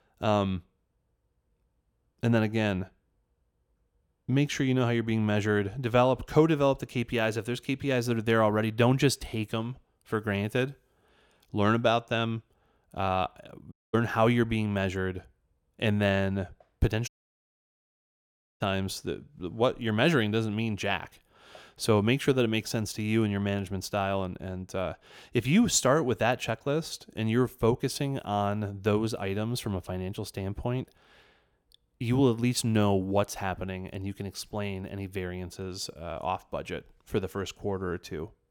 Um, and then again make sure you know how you're being measured develop co-develop the kpis if there's kpis that are there already don't just take them for granted learn about them uh, learn how you're being measured and then potentially times the, what you're measuring doesn't mean jack so make sure that it makes sense to you and your management style and, and uh, if you start with that checklist and you're focusing on those items from a financial standpoint you will at least know what's happening and you can explain any variances uh, off budget for the first quarter or two,